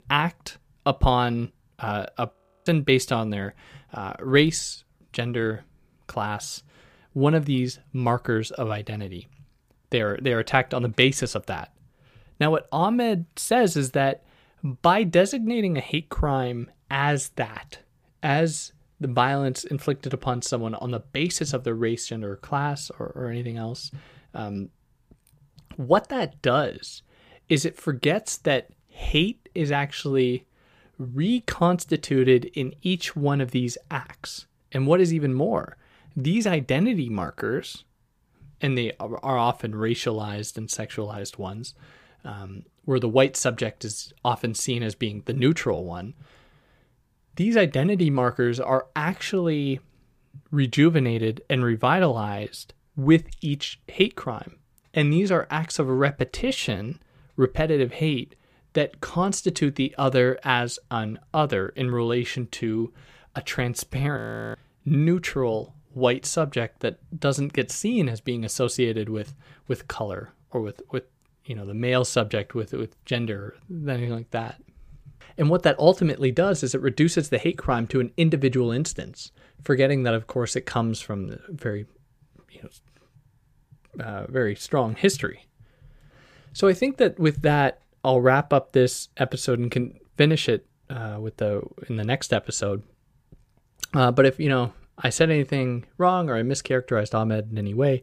act upon uh, a person based on their uh, race, gender, class, one of these markers of identity. They' are, they' are attacked on the basis of that. Now what Ahmed says is that by designating a hate crime as that, as the violence inflicted upon someone on the basis of their race, gender, or class or, or anything else, um, what that does is it forgets that hate is actually, Reconstituted in each one of these acts. And what is even more, these identity markers, and they are often racialized and sexualized ones, um, where the white subject is often seen as being the neutral one, these identity markers are actually rejuvenated and revitalized with each hate crime. And these are acts of repetition, repetitive hate. That constitute the other as an other in relation to a transparent, neutral white subject that doesn't get seen as being associated with with color or with with you know the male subject with with gender or anything like that. And what that ultimately does is it reduces the hate crime to an individual instance, forgetting that of course it comes from the very you know, uh, very strong history. So I think that with that. I'll wrap up this episode and can finish it uh, with the in the next episode. Uh, but if, you know, I said anything wrong or I mischaracterized Ahmed in any way,